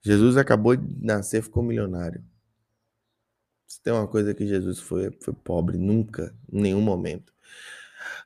Jesus acabou de nascer ficou milionário se tem uma coisa que Jesus foi, foi pobre, nunca, em nenhum momento.